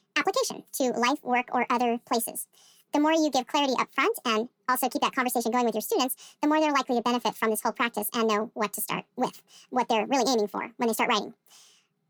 application to life, work, or other places. The more you give clarity up front and also keep that conversation going with your students, the more they're likely to benefit from this whole practice and know what to start with, what they're really aiming for when they start writing.